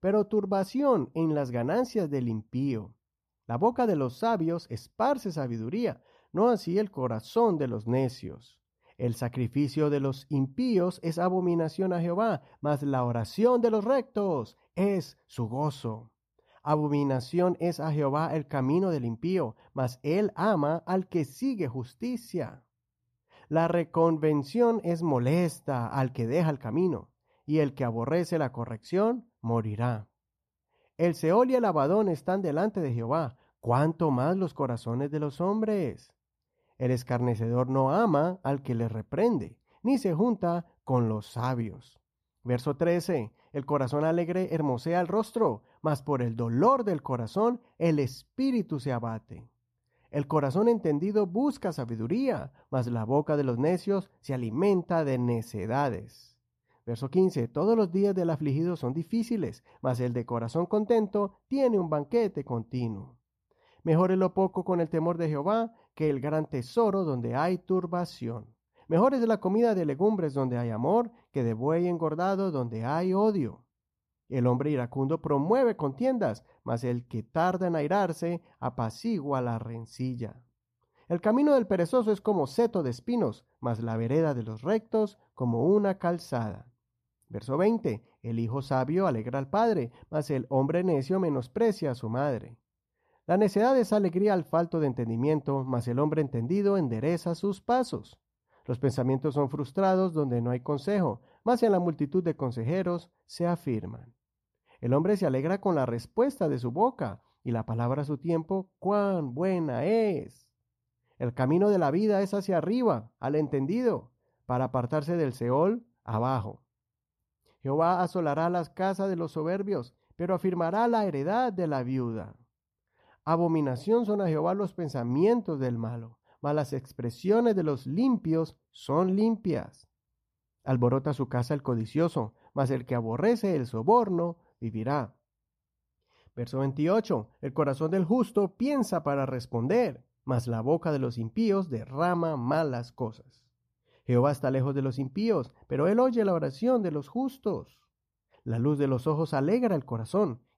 pero turbación en las ganancias del impío. La boca de los sabios esparce sabiduría, no así el corazón de los necios. El sacrificio de los impíos es abominación a Jehová, mas la oración de los rectos es su gozo. Abominación es a Jehová el camino del impío, mas él ama al que sigue justicia. La reconvención es molesta al que deja el camino, y el que aborrece la corrección, morirá. El Seol y el Abadón están delante de Jehová, cuánto más los corazones de los hombres. El escarnecedor no ama al que le reprende, ni se junta con los sabios. Verso 13. El corazón alegre hermosea el rostro, mas por el dolor del corazón el espíritu se abate. El corazón entendido busca sabiduría, mas la boca de los necios se alimenta de necedades. Verso 15. Todos los días del afligido son difíciles, mas el de corazón contento tiene un banquete continuo. Mejor el lo poco con el temor de Jehová que el gran tesoro donde hay turbación. Mejor es la comida de legumbres donde hay amor que de buey engordado donde hay odio. El hombre iracundo promueve contiendas, mas el que tarda en airarse apacigua la rencilla. El camino del perezoso es como seto de espinos, mas la vereda de los rectos como una calzada. Verso 20. El hijo sabio alegra al padre, mas el hombre necio menosprecia a su madre. La necedad es alegría al falto de entendimiento, mas el hombre entendido endereza sus pasos. Los pensamientos son frustrados donde no hay consejo, más en la multitud de consejeros se afirman. El hombre se alegra con la respuesta de su boca y la palabra a su tiempo, cuán buena es. El camino de la vida es hacia arriba, al entendido, para apartarse del Seol, abajo. Jehová asolará las casas de los soberbios, pero afirmará la heredad de la viuda. Abominación son a Jehová los pensamientos del malo. Mas las expresiones de los limpios son limpias. Alborota su casa el codicioso, mas el que aborrece el soborno vivirá. Verso 28. El corazón del justo piensa para responder, mas la boca de los impíos derrama malas cosas. Jehová está lejos de los impíos, pero Él oye la oración de los justos. La luz de los ojos alegra el corazón,